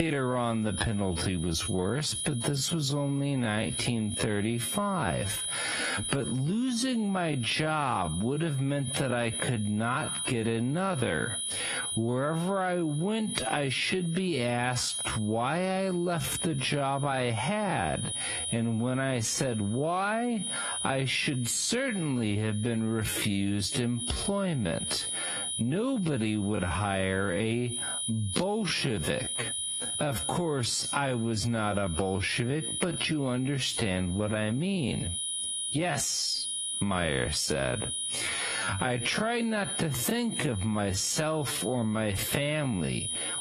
on, the penalty was worse, but this was only 1935. But losing my job would have meant that I could not get another. Wherever I went, I should be asked why I left the job I had, and when I said why, I should certainly have been refused employment. Nobody would hire a Bolshevik. Of course, I was not a Bolshevik, but you understand what I mean. Yes meyer said, "i try not to think of myself or my family.